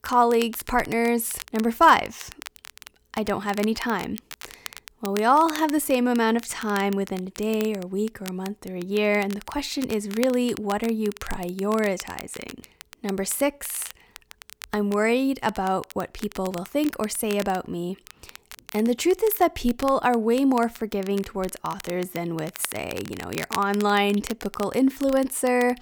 colleagues, partners. Number five, I don't have any time. Well, we all have the same amount of time within a day or a week or a month or a year. And the question is really, what are you prioritizing? Number six, I'm worried about what people will think or say about me. And the truth is that people are way more forgiving towards authors than with say, you know, your online typical influencer